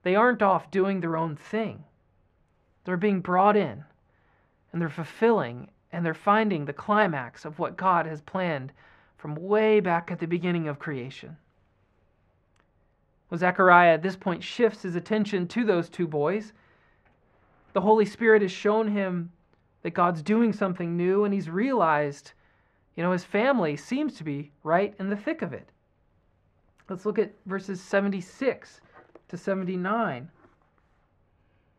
They aren't off doing their own thing; they're being brought in. And they're fulfilling and they're finding the climax of what God has planned from way back at the beginning of creation. Well, Zechariah at this point shifts his attention to those two boys. The Holy Spirit has shown him that God's doing something new, and he's realized, you know, his family seems to be right in the thick of it. Let's look at verses 76 to 79.